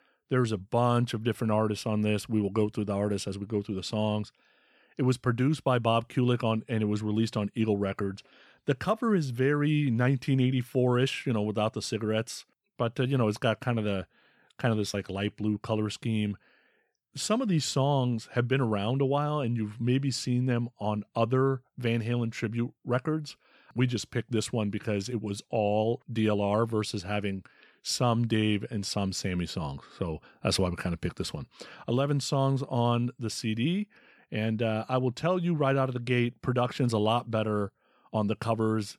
There's a bunch of different artists on this. We will go through the artists as we go through the songs. It was produced by Bob Kulick on and it was released on Eagle Records the cover is very 1984ish you know without the cigarettes but uh, you know it's got kind of the kind of this like light blue color scheme some of these songs have been around a while and you've maybe seen them on other van halen tribute records we just picked this one because it was all dlr versus having some dave and some sammy songs so that's why we kind of picked this one 11 songs on the cd and uh, i will tell you right out of the gate productions a lot better on the covers,